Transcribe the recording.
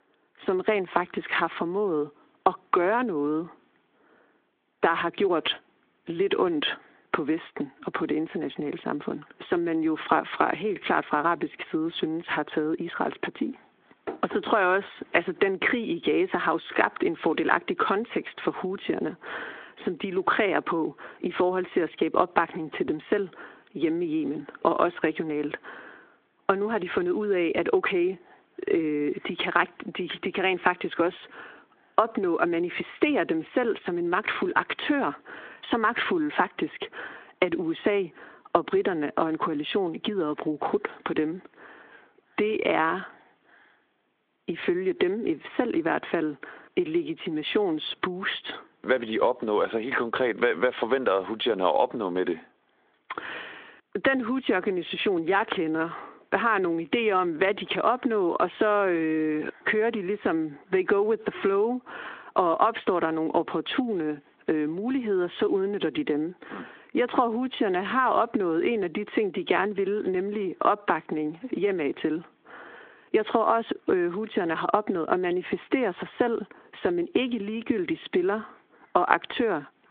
som rent faktisk har formået at gøre noget, der har gjort lidt ondt på Vesten og på det internationale samfund, som man jo fra, fra, helt klart fra arabisk side synes har taget Israels parti. Og så tror jeg også, at altså den krig i Gaza har jo skabt en fordelagtig kontekst for hutierne, som de lukrer på i forhold til at skabe opbakning til dem selv hjemme i Yemen, og også regionalt. Og nu har de fundet ud af, at okay, de kan, de, de kan rent faktisk også opnå at manifestere dem selv som en magtfuld aktør. Så magtfuld faktisk, at USA og britterne og en koalition gider at bruge krudt på dem. Det er ifølge dem selv i hvert fald et legitimationsboost. Hvad vil de opnå? Altså helt konkret, hvad, hvad forventer hudjerne at opnå med det? Den organisation jeg kender, har nogle idéer om, hvad de kan opnå, og så øh, kører de ligesom they go with the flow, og opstår der nogle opportune øh, muligheder, så udnytter de dem. Jeg tror, hootierne har opnået en af de ting, de gerne vil, nemlig opbakning hjemme til. Jeg tror også, hootierne øh, har opnået at manifestere sig selv som en ikke ligegyldig spiller og aktør